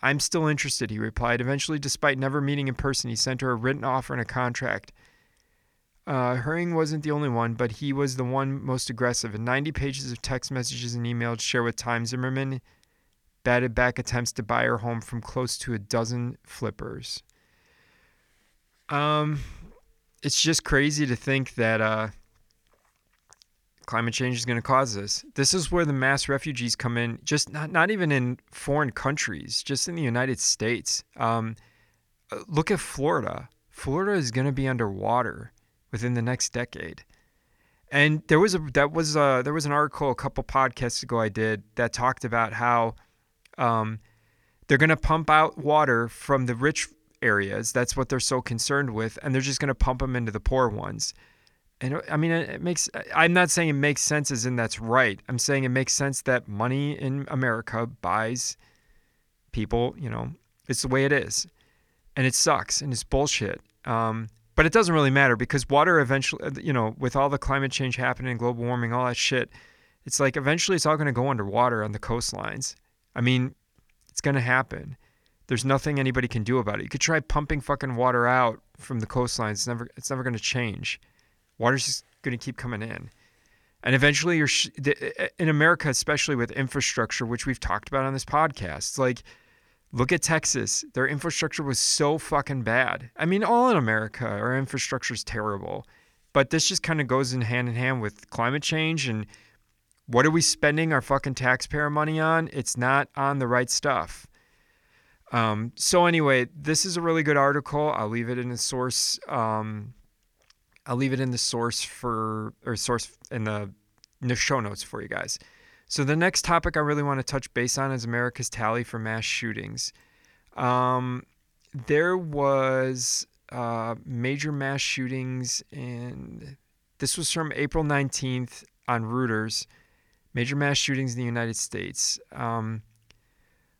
I'm still interested, he replied. Eventually, despite never meeting in person, he sent her a written offer and a contract. Herring uh, wasn't the only one, but he was the one most aggressive. and ninety pages of text messages and emails shared with Time, Zimmerman batted back attempts to buy her home from close to a dozen flippers. Um, it's just crazy to think that uh, climate change is going to cause this. This is where the mass refugees come in. Just not, not even in foreign countries; just in the United States. Um, look at Florida. Florida is going to be underwater within the next decade and there was a that was a there was an article a couple podcasts ago i did that talked about how um, they're going to pump out water from the rich areas that's what they're so concerned with and they're just going to pump them into the poor ones and i mean it, it makes i'm not saying it makes sense as in that's right i'm saying it makes sense that money in america buys people you know it's the way it is and it sucks and it's bullshit um, but it doesn't really matter because water eventually, you know, with all the climate change happening, global warming, all that shit, it's like eventually it's all going to go underwater on the coastlines. I mean, it's going to happen. There's nothing anybody can do about it. You could try pumping fucking water out from the coastlines. It's never it's never going to change. Water's just going to keep coming in. And eventually, you're sh- in America, especially with infrastructure, which we've talked about on this podcast, it's like, Look at Texas. Their infrastructure was so fucking bad. I mean, all in America, our infrastructure is terrible. But this just kind of goes in hand in hand with climate change. And what are we spending our fucking taxpayer money on? It's not on the right stuff. Um, So anyway, this is a really good article. I'll leave it in the source. Um, I'll leave it in the source for or source in in the show notes for you guys. So the next topic I really want to touch base on is America's tally for mass shootings. Um, there was uh, major mass shootings, and this was from April nineteenth on Reuters. Major mass shootings in the United States: um,